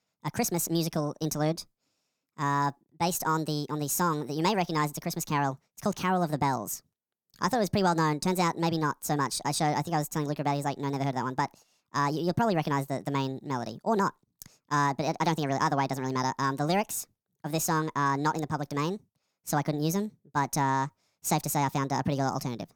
a Christmas musical interlude, uh, based on the on the song that you may recognize. It's a Christmas carol. It's called "Carol of the Bells." I thought it was pretty well known. Turns out, maybe not so much. I showed. I think I was telling Luca about it. He's like, "No, never heard of that one." But uh, you, you'll probably recognize the the main melody, or not. Uh, but it, I don't think it really. Either way, it doesn't really matter. Um, the lyrics of this song are not in the public domain, so I couldn't use them. But uh, safe to say, I found a pretty good alternative.